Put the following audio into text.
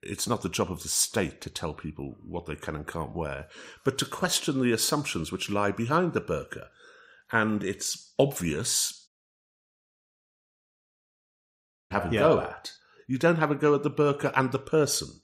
it's not the job of the state to tell people what they can and can't wear, but to question the assumptions which lie behind the burqa. And it's obvious, have to yeah. go at. You don't have a go at the burqa and the person,